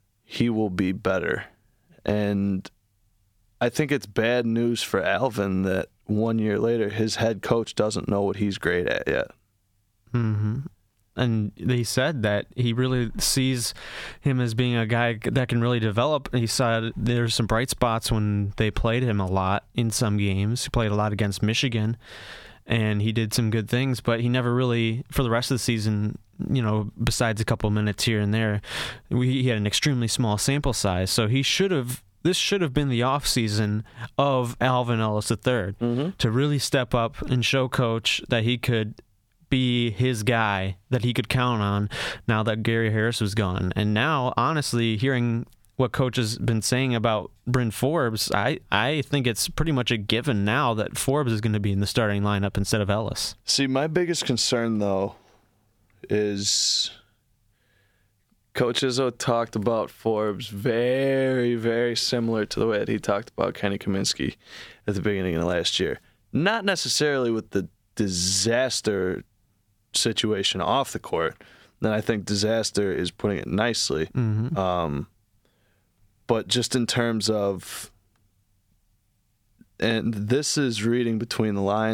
he will be better. And I think it's bad news for Alvin that one year later his head coach doesn't know what he's great at yet. Mhm. And they said that he really sees him as being a guy that can really develop. He said there's some bright spots when they played him a lot in some games. He played a lot against Michigan and he did some good things, but he never really for the rest of the season, you know, besides a couple minutes here and there. We, he had an extremely small sample size, so he should have this should have been the off season of Alvin Ellis the mm-hmm. to really step up and show Coach that he could be his guy that he could count on. Now that Gary Harris was gone, and now honestly, hearing what Coach has been saying about Bryn Forbes, I, I think it's pretty much a given now that Forbes is going to be in the starting lineup instead of Ellis. See, my biggest concern though is. Coach Izzo talked about Forbes very, very similar to the way that he talked about Kenny Kaminsky at the beginning of the last year. Not necessarily with the disaster situation off the court, then I think disaster is putting it nicely. Mm-hmm. Um, but just in terms of, and this is reading between the